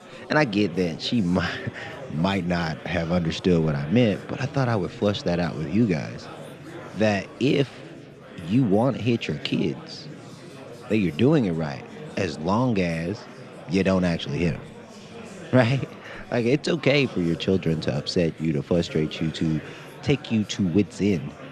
and i get that she might might not have understood what i meant but i thought i would flush that out with you guys that if you want to hit your kids that you're doing it right as long as you don't actually hit them right like it's okay for your children to upset you to frustrate you to Take you to wits in.